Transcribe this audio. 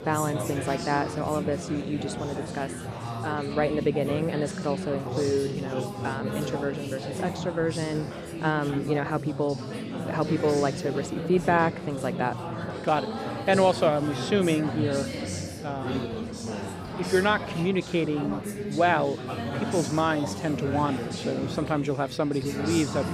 balance things like that so all of this you, you just want to discuss um, right in the beginning and this could also include you know um, introversion versus extroversion um, you know how people how people like to receive feedback things like that got it and also i'm assuming here um, if you're not communicating well people's minds tend to wander so sometimes you'll have somebody who leaves at